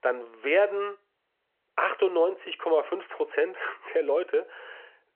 dann werden 98,5 Prozent der Leute